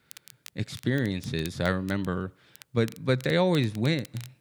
experiences. I remember, but but they always went